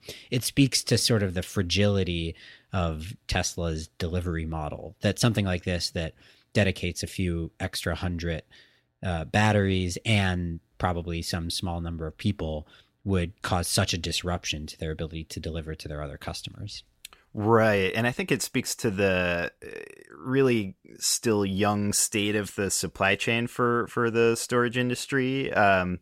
it speaks to sort of the fragility of Tesla's delivery model. That something like this, that dedicates a few extra hundred uh, batteries and probably some small number of people, would cause such a disruption to their ability to deliver to their other customers. Right, and I think it speaks to the really still young state of the supply chain for, for the storage industry. Um,